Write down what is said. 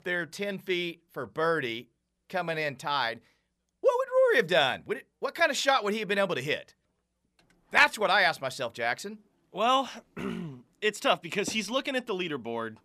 there 10 feet for Birdie coming in tied? Have done what kind of shot would he have been able to hit? That's what I asked myself, Jackson. Well, it's tough because he's looking at the leaderboard